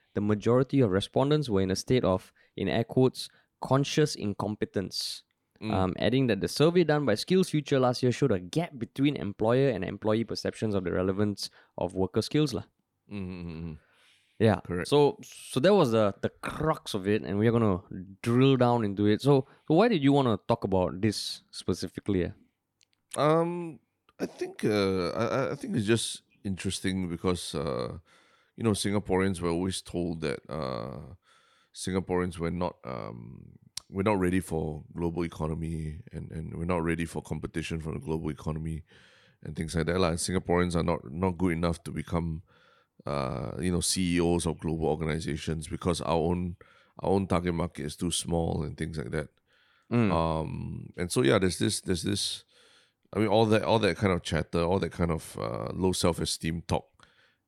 the majority of respondents were in a state of, in air quotes, conscious incompetence. Mm. Um, adding that the survey done by SkillsFuture last year showed a gap between employer and employee perceptions of the relevance of worker skills lah. Mm-hmm. yeah Correct. so so that was the, the crux of it, and we are gonna drill down into it so, so why did you want to talk about this specifically eh? um i think uh, i I think it's just interesting because uh you know Singaporeans were always told that uh Singaporeans were not um we're not ready for global economy, and, and we're not ready for competition from the global economy, and things like that, Like Singaporeans are not not good enough to become, uh, you know, CEOs of global organisations because our own our own target market is too small and things like that. Mm. Um, and so yeah, there's this, there's this. I mean, all that all that kind of chatter, all that kind of uh, low self esteem talk,